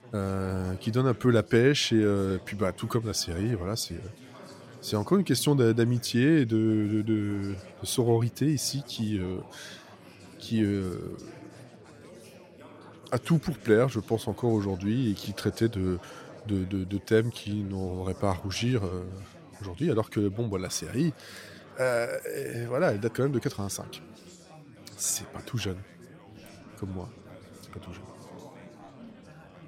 euh, qui donne un peu la pêche et euh, puis bah tout comme la série, voilà c'est euh, c'est encore une question d'amitié et de, de, de, de sororité ici qui euh, qui euh, a tout pour plaire, je pense encore aujourd'hui et qui traitait de de, de, de thèmes qui n'auraient pas à rougir euh, aujourd'hui, alors que bon bah, la série euh, voilà elle date quand même de 85, c'est pas tout jeune comme moi, c'est pas tout jeune.